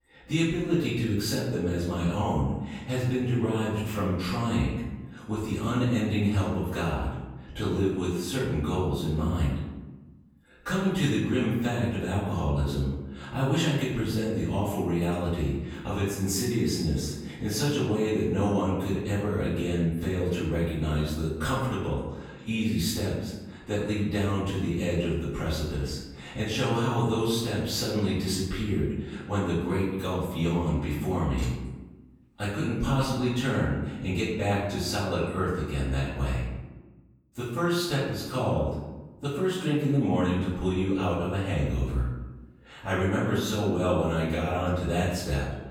The ability to accept them as my own has been derived from trying, with the unending help of God, to live with certain goals in mind. Coming to the grim fact of alcoholism, I wish I could present the awful reality of its insidiousness in such a way that no one could ever again fail to recognise the comfortable easy steps that lead down to the edge of the precipice, and show how those steps suddenly disappeared when the great gulf yawned before me. I couldn't possibly turn and get back to solid earth again that way. The first step is called, the first drink in the morning to pull you out of a hangover. I remember so well when I got on to that step,